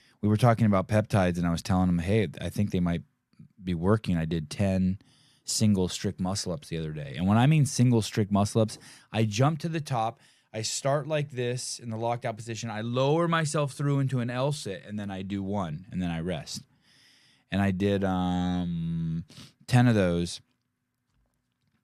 We were talking about peptides, and I was telling him, "Hey, I think they might be working." I did ten single strict muscle ups the other day, and when I mean single strict muscle ups, I jump to the top, I start like this in the locked out position, I lower myself through into an L sit, and then I do one, and then I rest. And I did um, ten of those.